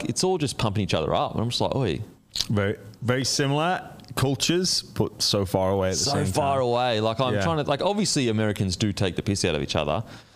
it's all just pumping each other up. And I'm just like, oh very, very similar. Cultures put so far away at the So same time. far away. Like I'm yeah. trying to like obviously Americans do take the piss out of each other,